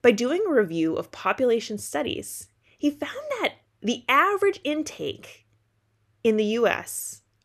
by doing a review of population studies, he found that the average intake in the US